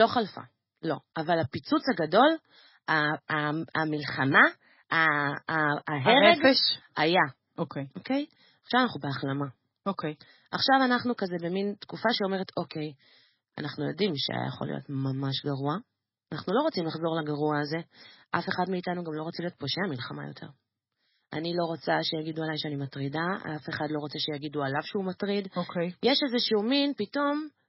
חלפה, לא. אבל הפיצוץ הגדול, המלחמה, ההרג, הרפש. היה. אוקיי. Okay. אוקיי? Okay? עכשיו אנחנו בהחלמה. אוקיי. Okay. עכשיו אנחנו כזה במין תקופה שאומרת, אוקיי, okay, אנחנו יודעים שהיה יכול להיות ממש גרוע, אנחנו לא רוצים לחזור לגרוע הזה, אף אחד מאיתנו גם לא רוצה להיות פושע מלחמה יותר. אני לא רוצה שיגידו עליי שאני מטרידה, אף אחד לא רוצה שיגידו עליו שהוא מטריד. אוקיי. Okay. יש איזשהו מין, פתאום...